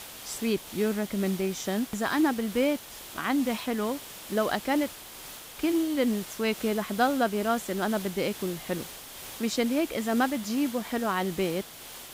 sweet your recommendation إذا أنا بالبيت عندي حلو لو أكلت كل الفواكه رح ضلها براسي انه انا بدي اكل الحلو. مشان هيك اذا ما بتجيبوا حلو على البيت